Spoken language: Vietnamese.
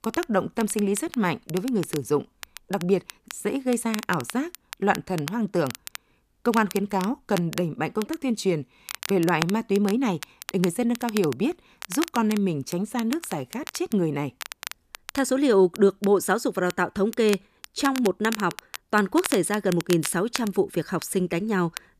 có tác động tâm sinh lý rất mạnh đối với người sử dụng, đặc biệt dễ gây ra ảo giác, loạn thần hoang tưởng. Công an khuyến cáo cần đẩy mạnh công tác tuyên truyền về loại ma túy mới này để người dân nâng cao hiểu biết, giúp con em mình tránh xa nước giải khát chết người này. Theo số liệu được Bộ Giáo dục và Đào tạo thống kê, trong một năm học, toàn quốc xảy ra gần 1.600 vụ việc học sinh đánh nhau